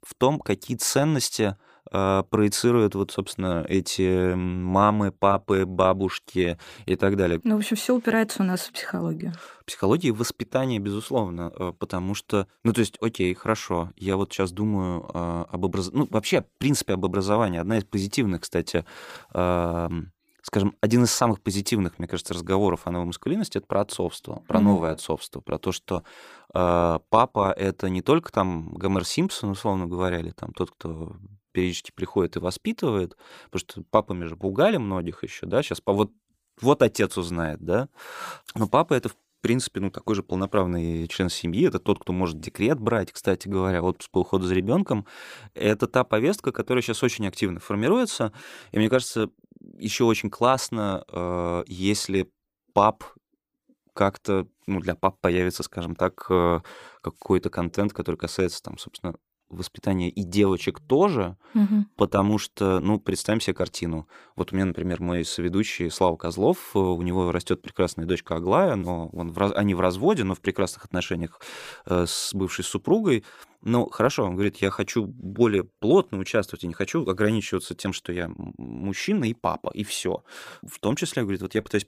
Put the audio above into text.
в том, какие ценности проецируют вот собственно эти мамы, папы, бабушки и так далее. Ну, в общем, все упирается у нас в психологии. Психологии и воспитание, безусловно, потому что, ну, то есть, окей, хорошо. Я вот сейчас думаю об образовании, ну, вообще, в принципе, об образовании. Одна из позитивных, кстати, скажем, один из самых позитивных, мне кажется, разговоров о новой мускулинности это про отцовство, про mm-hmm. новое отцовство, про то, что папа это не только там Гомер Симпсон, условно говоря, или там тот, кто периодически приходит и воспитывает, потому что папами же пугали многих еще, да, сейчас, по... вот, вот отец узнает, да, но папа это, в принципе, ну, такой же полноправный член семьи, это тот, кто может декрет брать, кстати говоря, отпуск, по уходу за ребенком, это та повестка, которая сейчас очень активно формируется, и мне кажется, еще очень классно, если пап как-то, ну, для пап появится, скажем так, какой-то контент, который касается, там, собственно, Воспитание и девочек тоже, угу. потому что, ну, представим себе картину. Вот у меня, например, мой соведущий Слава Козлов, у него растет прекрасная дочка Аглая, но он в, раз... Они в разводе, но в прекрасных отношениях с бывшей супругой. Ну, хорошо, он говорит: я хочу более плотно участвовать, я не хочу ограничиваться тем, что я мужчина и папа, и все. В том числе, говорит, вот я пытаюсь